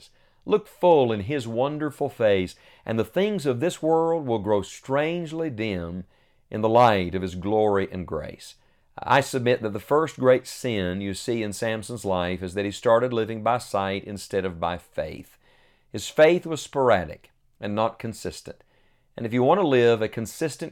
Look full in His wonderful face, and the things of this world will grow strangely dim in the light of His glory and grace. I submit that the first great sin you see in Samson's life is that he started living by sight instead of by faith. His faith was sporadic. And not consistent. And if you want to live a consistent